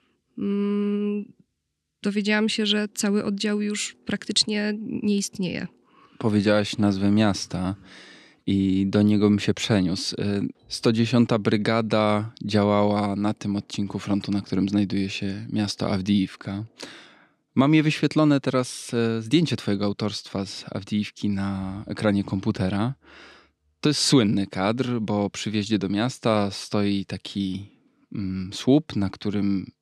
mm, dowiedziałam się, że cały oddział już praktycznie nie istnieje. Powiedziałeś nazwę miasta i do niego bym się przeniósł. 110 Brygada działała na tym odcinku frontu, na którym znajduje się miasto Afdijwka. Mam je wyświetlone teraz zdjęcie Twojego autorstwa z Afdijwki na ekranie komputera. To jest słynny kadr, bo przy wjeździe do miasta stoi taki mm, słup, na którym